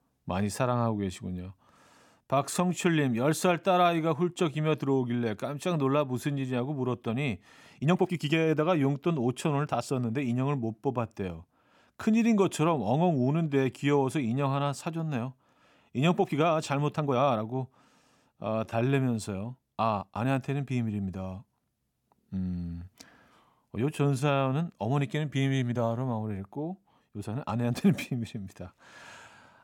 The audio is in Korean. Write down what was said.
많이 사랑하고 계시군요. 박성출님, 10살 딸아이가 훌쩍 이며 들어오길래 깜짝 놀라 무슨 일이냐고 물었더니 인형뽑기 기계에다가 용돈 5천원을 다 썼는데 인형을 못 뽑았대요. 큰일인 것처럼 엉엉 우는데 귀여워서 인형 하나 사줬네요. 인형뽑기가 잘못한 거야 라고 아 달래면서요. 아, 아내한테는 비밀입니다. 음, 요 전사는 어머니께는 비밀입니다.로 마무리했고, 요사는 아내한테는 비밀입니다.